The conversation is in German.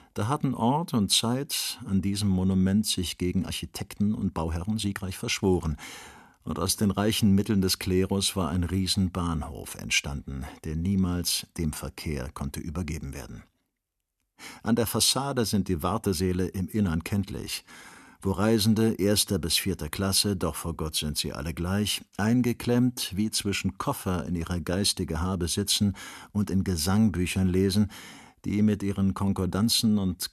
da hatten Ort und Zeit an diesem Monument sich gegen Architekten und Bauherren siegreich verschworen, und aus den reichen Mitteln des Klerus war ein Riesenbahnhof entstanden, der niemals dem Verkehr konnte übergeben werden. An der Fassade sind die Wartesäle im Innern kenntlich. Wo Reisende erster bis vierter Klasse, doch vor Gott sind sie alle gleich, eingeklemmt wie zwischen Koffer in ihrer geistige Habe sitzen und in Gesangbüchern lesen, die mit ihren Konkordanzen und